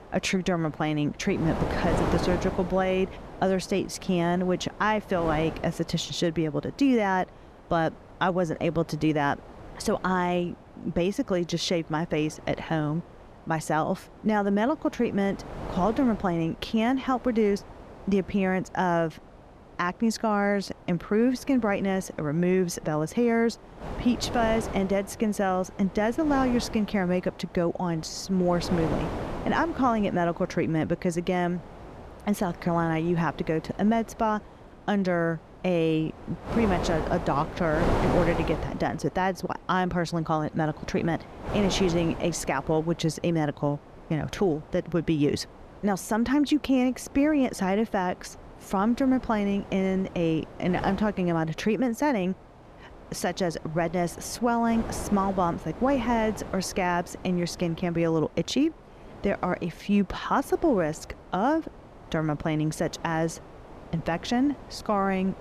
a true dermaplaning treatment because of the surgical blade. Other states can, which I feel like a should be able to do that, but I wasn't able to do that. So I basically just shaved my face at home myself. Now, the medical treatment called dermaplaning can help reduce the appearance of acne scars improves skin brightness it removes bella's hairs peach fuzz and dead skin cells and does allow your skincare makeup to go on more smoothly and i'm calling it medical treatment because again in south carolina you have to go to a med spa under a pretty much a, a doctor in order to get that done so that's why i'm personally calling it medical treatment and it's using a scalpel which is a medical you know tool that would be used now sometimes you can experience side effects from dermaplaning in a and I'm talking about a treatment setting such as redness, swelling, small bumps like whiteheads or scabs and your skin can be a little itchy. There are a few possible risks of dermaplaning such as infection, scarring